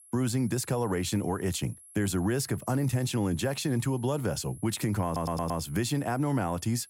bruising, discoloration or itching. There's a risk of unintentional injection into a blood vessel, which can cause vision abnormalities,